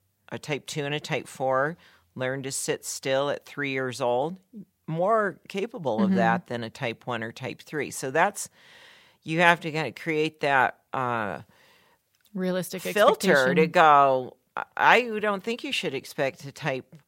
a type two, and a type four learn to sit still at three years old? More capable mm-hmm. of that than a type one or type three. So, that's, you have to kind of create that uh, realistic filter to go. I don't think you should expect to type